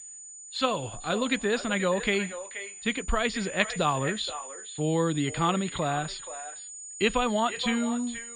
So I look at this and I go, okay, ticket price is X dollars for the economy class. If I want to